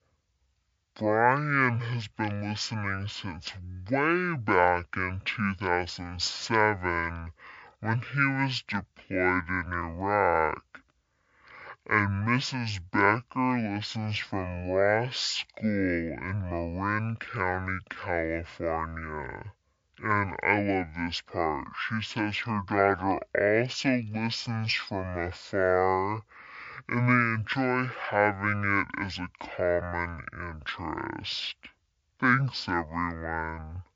Brian has been listening since way back in 2007 when he was deployed in Iraq. And Mrs. Becker listens from Ross School in Marin County, California. And I love this part. She says her daughter also listens from afar and they enjoy having it as a common interest. Thanks, everyone.